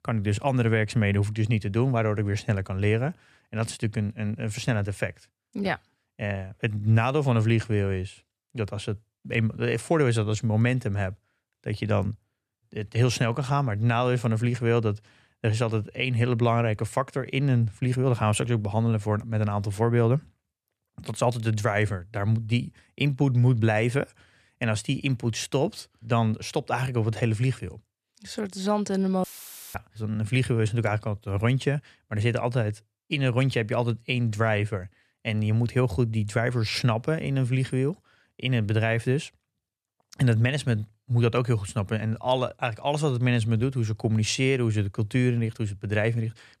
kan ik dus andere werkzaamheden, hoef ik dus niet te doen, waardoor ik weer sneller kan leren. En dat is natuurlijk een, een, een versnellend effect. Ja. Uh, het nadeel van een vliegwiel is dat als je het, het momentum hebt, dat je dan het heel snel kan gaan. Maar het nadeel van een vliegwiel. dat er is altijd één hele belangrijke factor in een vliegwiel. Dat gaan we straks ook behandelen voor, met een aantal voorbeelden. Dat is altijd de driver. Daar moet die input moet blijven. En als die input stopt. dan stopt eigenlijk ook het hele vliegwiel. Een soort zand in de motor. Ja, een vliegwiel is natuurlijk eigenlijk altijd een rondje. Maar er zit altijd. in een rondje heb je altijd één driver. En je moet heel goed die driver snappen in een vliegwiel. In het bedrijf dus. En dat management moet dat ook heel goed snappen. En alle eigenlijk alles wat het management doet, hoe ze communiceren, hoe ze de cultuur inrichten, hoe ze het bedrijf inrichten,